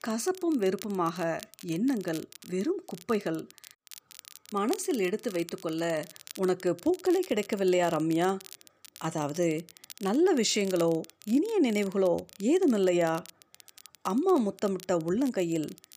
கசப்பும் வெறுப்புமாக எண்ணங்கள் வெறும் குப்பைகள் மனசில் எடுத்து வைத்து கொள்ள உனக்கு பூக்களே கிடைக்கவில்லையா ரம்யா அதாவது நல்ல விஷயங்களோ இனிய நினைவுகளோ ஏதுமில்லையா அம்மா முத்தமிட்ட உள்ளங்கையில்